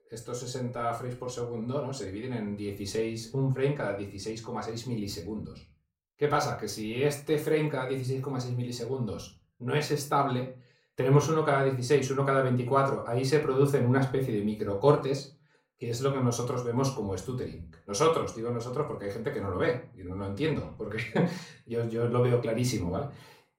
estos 60 frames por segundo ¿no? se dividen en 16, un frame cada 16,6 milisegundos. ¿Qué pasa? Que si este frame cada 16,6 milisegundos no es estable, tenemos uno cada 16, uno cada 24, ahí se producen una especie de microcortes que es lo que nosotros vemos como stuttering. Nosotros, digo nosotros porque hay gente que no lo ve y no lo entiendo porque yo, yo lo veo clarísimo, ¿vale?